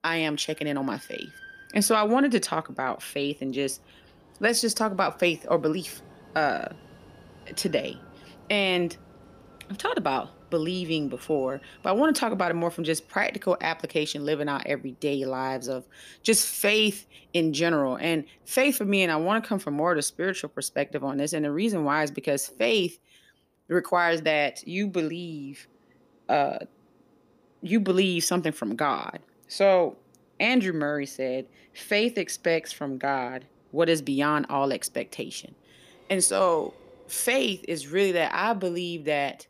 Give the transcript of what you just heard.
i am checking in on my faith and so i wanted to talk about faith and just let's just talk about faith or belief uh today and i've talked about believing before but i want to talk about it more from just practical application living our everyday lives of just faith in general and faith for me and i want to come from more of a spiritual perspective on this and the reason why is because faith requires that you believe uh, you believe something from god so andrew murray said faith expects from god what is beyond all expectation and so faith is really that i believe that